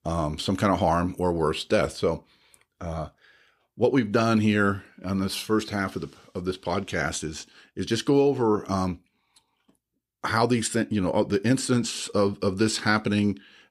um, some kind of harm or worse, death. So, uh, what we've done here on this first half of the, of this podcast is, is just go over, um, how these things, you know, the instance of, of this happening